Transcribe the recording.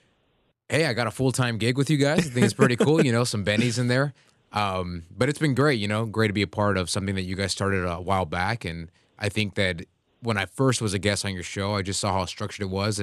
hey, I got a full time gig with you guys. I think it's pretty cool. You know, some Bennies in there. Um, but it's been great. You know, great to be a part of something that you guys started a while back. And I think that when I first was a guest on your show, I just saw how structured it was